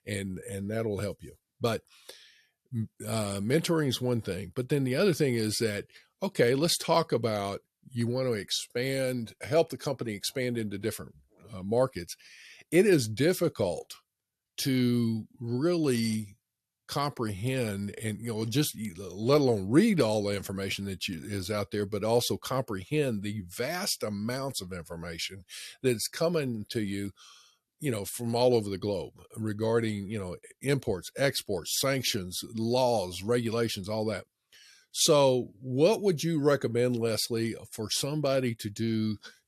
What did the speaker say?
and and that'll help you. But uh mentoring is one thing but then the other thing is that okay let's talk about you want to expand help the company expand into different uh, markets it is difficult to really comprehend and you know just let alone read all the information that you, is out there but also comprehend the vast amounts of information that's coming to you you know from all over the globe regarding you know imports exports sanctions laws regulations all that so what would you recommend Leslie for somebody to do